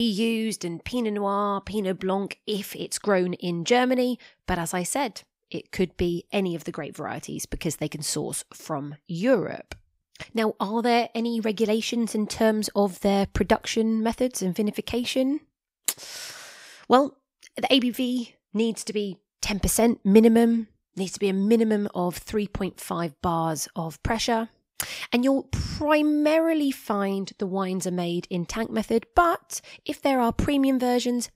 used and Pinot Noir, Pinot Blanc if it's grown in Germany. But as I said, it could be any of the grape varieties because they can source from Europe. Now, are there any regulations in terms of their production methods and vinification? Well, the ABV needs to be 10% minimum, it needs to be a minimum of 3.5 bars of pressure. And you'll primarily find the wines are made in tank method, but if there are premium versions,